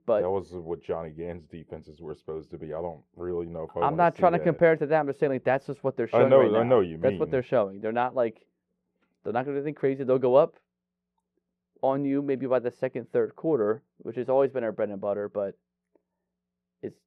but that was what Johnny Gann's defenses were supposed to be. I don't really know if I'm not trying to compare it to that. I'm just saying, like, that's just what they're showing. I know know you mean that's what they're showing. They're not like they're not gonna do anything crazy, they'll go up on you maybe by the second, third quarter, which has always been our bread and butter, but it's